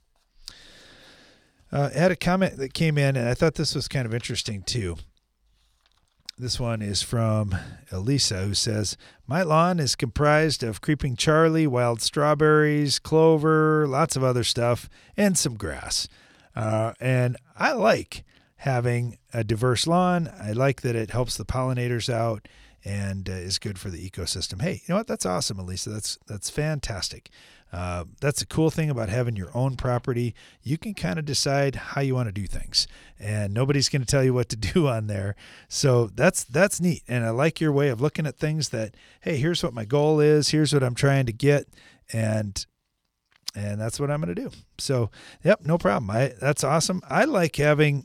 uh, I had a comment that came in, and I thought this was kind of interesting too. This one is from Elisa, who says my lawn is comprised of creeping Charlie, wild strawberries, clover, lots of other stuff, and some grass. Uh, and I like having a diverse lawn. I like that it helps the pollinators out and uh, is good for the ecosystem. Hey, you know what? That's awesome, Elisa. That's that's fantastic. Uh, that's a cool thing about having your own property. You can kind of decide how you want to do things, and nobody's going to tell you what to do on there. So that's that's neat, and I like your way of looking at things. That hey, here's what my goal is. Here's what I'm trying to get, and and that's what I'm going to do. So yep, no problem. I, that's awesome. I like having